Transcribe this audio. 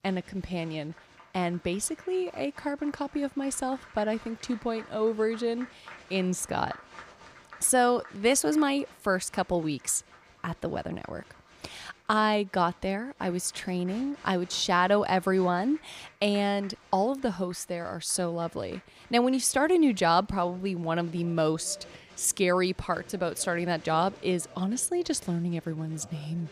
and a companion and basically a carbon copy of myself, but I think 2.0 version in Scott. So this was my first couple weeks at the Weather Network. I got there. I was training. I would shadow everyone, and all of the hosts there are so lovely. Now, when you start a new job, probably one of the most scary parts about starting that job is honestly just learning everyone's name.